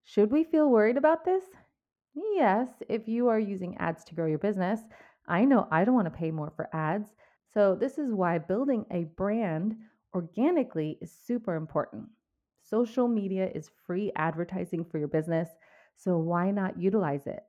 Should we feel worried about this? Yes, if you are using ads to grow your business, I know I don't want to pay more for ads. So this is why building a brand organically is super important. Social media is free advertising for your business, so why not utilize it?